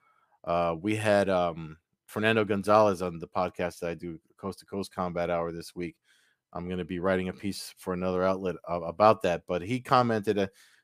uh we had um fernando gonzalez on the podcast that i do coast to coast combat hour this week i'm going to be writing a piece for another outlet about that but he commented uh,